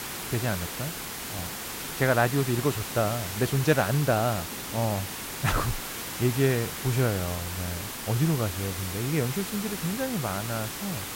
되지 않을까. 어, 제가 라디오도 읽어줬다. 내 존재를 안다. 어라고 얘기해 보셔요. 네, 어디로 가세요? 근데 이게 연출진들이 굉장히 많아서